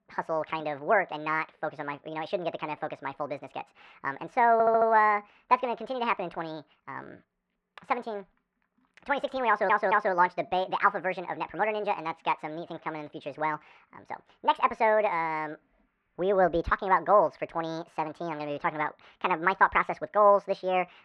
hustle kind of work and not focus on my, you know, it shouldn't get the kind of focus my full business gets. Um, and so, uh, that's going to continue to happen in 2017, um, 2016. We also launched the Bay, the alpha version of net promoter Ninja, and that's got some neat things coming in the future as well. Um, so next episode, um, we will be talking about goals for 2017. I'm going to be talking about kind of my thought process with goals this year.